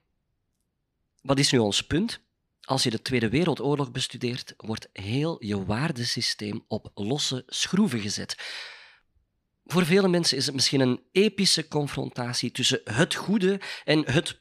Wat is nu ons punt? Als je de Tweede Wereldoorlog bestudeert, wordt heel je waardesysteem op losse schroeven gezet. Voor vele mensen is het misschien een epische confrontatie tussen het goede en het